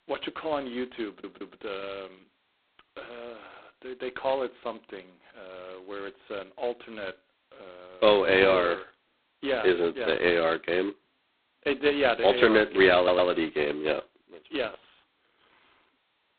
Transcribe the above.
what you call on YouTube, the um, uh, they, they call it something uh, where it's an alternate uh, oh, AR, or, yeah, isn't yeah. the AR game, it yeah, the alternate AR reality game, game. yeah, that's right. yes,